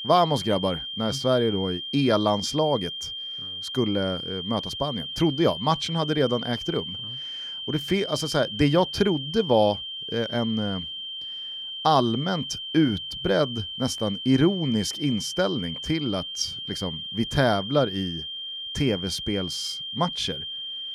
Vamos grabbar, när Sverige då i elandslaget skulle eh, möta Spanien, trodde jag. Matchen hade redan ägt rum. Mm. Och det, fe- alltså, så här, det jag trodde var eh, en eh, allmänt utbredd, nästan ironisk inställning till att liksom, vi tävlar i tv-spelsmatcher,